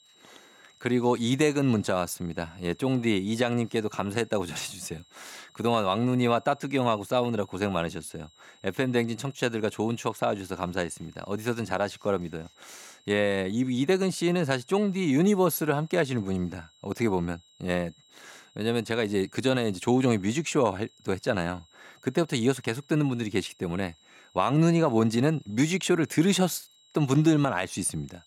그리고 이대근 문자 왔습니다. 쫑디, 예, 이장님께도 감사했다고 전해주세요. 그동안 왕눈이와 따뜻기 형하고 싸우느라 고생 많으셨어요. f m 댕행진 청취자들과 좋은 추억 쌓아주셔서 감사했습니다. 어디서든 잘하실 거라 믿어요. 예, 이대근 씨는 사실 쫑디 유니버스를 함께 하시는 분입니다. 어떻게 보면. 예, 왜냐면 제가 이제 그 전에 조우종의 뮤직쇼도 했잖아요. 그때부터 이어서 계속 듣는 분들이 계시기 때문에 왕눈이가 뭔지는 뮤직쇼를 들으셨 어 분들만 알수 있습니다.